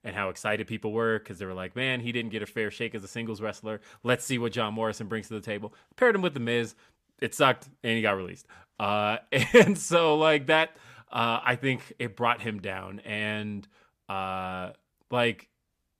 and how excited people were cuz they were like, man, he didn't get a fair shake as a singles wrestler. Let's see what John Morrison brings to the table. Paired him with The Miz, it sucked and he got released. Uh and so like that uh I think it brought him down and uh like